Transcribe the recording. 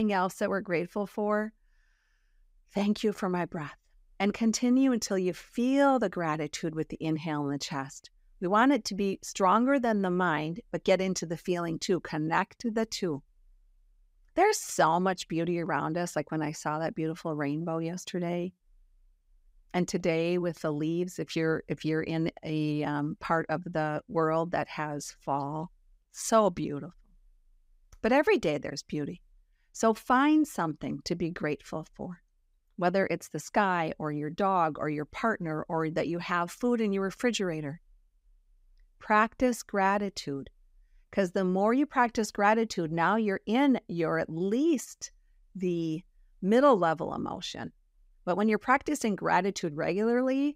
else that we're grateful for thank you for my breath and continue until you feel the gratitude with the inhale in the chest we want it to be stronger than the mind, but get into the feeling too. Connect the two. There's so much beauty around us. Like when I saw that beautiful rainbow yesterday, and today with the leaves. If you're if you're in a um, part of the world that has fall, so beautiful. But every day there's beauty. So find something to be grateful for, whether it's the sky, or your dog, or your partner, or that you have food in your refrigerator. Practice gratitude. Because the more you practice gratitude, now you're in your at least the middle level emotion. But when you're practicing gratitude regularly,